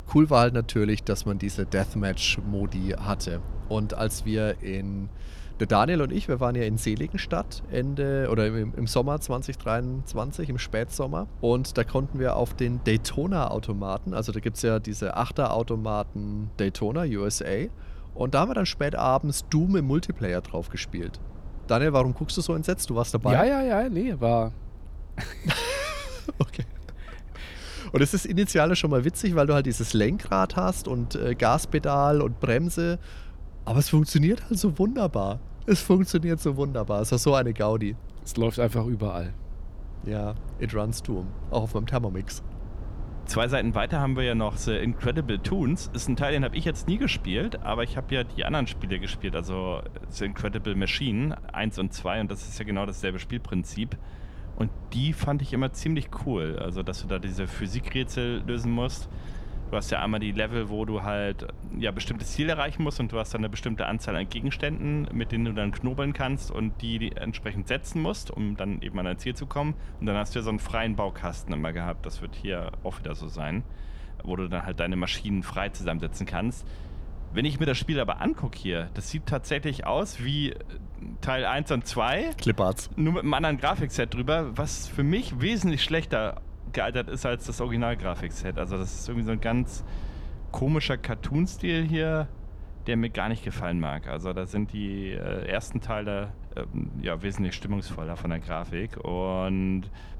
Cool war halt natürlich, dass man diese Deathmatch-Modi hatte. Und als wir in der Daniel und ich, wir waren ja in Seligenstadt Ende oder im Sommer 2023, im Spätsommer. Und da konnten wir auf den Daytona-Automaten, also da gibt es ja diese 8er-Automaten Daytona USA. Und da haben wir dann spätabends Doom im Multiplayer drauf gespielt. Daniel, warum guckst du so entsetzt? Du warst dabei. Ja, ja, ja, nee, war. okay. Und es ist initial schon mal witzig, weil du halt dieses Lenkrad hast und äh, Gaspedal und Bremse. Aber es funktioniert halt so wunderbar. Es funktioniert so wunderbar. Es ist so eine Gaudi. Es läuft einfach überall. Ja, it runs to them. Auch auf meinem Thermomix. Zwei Seiten weiter haben wir ja noch The Incredible Toons. Das ist ein Teil, den habe ich jetzt nie gespielt. Aber ich habe ja die anderen Spiele gespielt. Also The Incredible Machine 1 und 2. Und das ist ja genau dasselbe Spielprinzip und die fand ich immer ziemlich cool, also dass du da diese Physikrätsel lösen musst. Du hast ja einmal die Level, wo du halt ja bestimmtes Ziel erreichen musst und du hast dann eine bestimmte Anzahl an Gegenständen, mit denen du dann knobeln kannst und die entsprechend setzen musst, um dann eben an dein Ziel zu kommen und dann hast du ja so einen freien Baukasten immer gehabt, das wird hier auch wieder so sein, wo du dann halt deine Maschinen frei zusammensetzen kannst. Wenn ich mir das Spiel aber angucke hier, das sieht tatsächlich aus wie Teil 1 und 2, Cliparts. nur mit einem anderen Grafikset drüber, was für mich wesentlich schlechter gealtert ist als das Original-Grafikset. Also das ist irgendwie so ein ganz komischer Cartoon-Stil hier, der mir gar nicht gefallen mag. Also da sind die äh, ersten Teile ähm, ja, wesentlich stimmungsvoller von der Grafik. Und